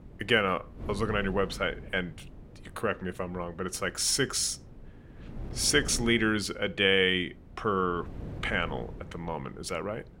again i was looking on your website and you correct me if i'm wrong but it's like six six liters a day per panel at the moment is that right